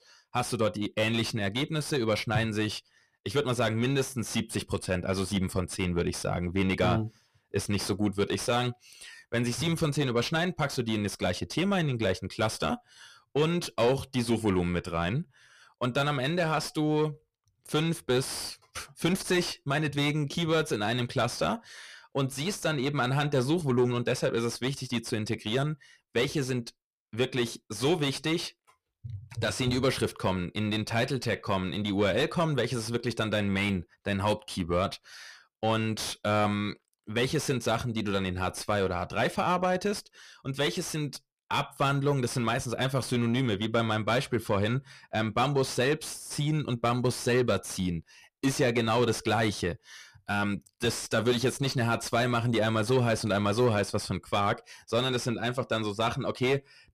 hast du dort die ähnlichen Ergebnisse, überschneiden sich, ich würde mal sagen, mindestens 70 Prozent, also 7 von 10, würde ich sagen. Weniger mhm. ist nicht so gut, würde ich sagen. Wenn sich 7 von 10 überschneiden, packst du die in das gleiche Thema, in den gleichen Cluster und auch die Suchvolumen mit rein und dann am Ende hast du 5 bis 50 meinetwegen Keywords in einem Cluster und siehst dann eben anhand der Suchvolumen und deshalb ist es wichtig, die zu integrieren, welche sind wirklich so wichtig, dass sie in die Überschrift kommen, in den Title-Tag kommen, in die URL kommen, welches ist wirklich dann dein Main, dein Hauptkeyword und ähm, welche sind Sachen, die du dann in H2 oder H3 verarbeitest und welche sind Abwandlung, das sind meistens einfach Synonyme, wie bei meinem Beispiel vorhin. Ähm, Bambus selbst ziehen und Bambus selber ziehen. Ist ja genau das Gleiche. Ähm, das, da würde ich jetzt nicht eine H2 machen, die einmal so heißt und einmal so heißt, was von Quark. Sondern das sind einfach dann so Sachen, okay,